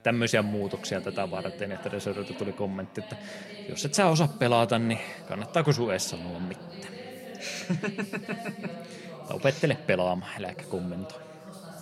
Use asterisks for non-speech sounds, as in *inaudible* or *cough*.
tämmöisiä muutoksia tätä varten. Että tuli kommentti, että jos et sä osaa pelata, niin kannattaako sun edes sanoa mitään? Tai *tuh* opettele pelaamaan, eläkä kommentoi.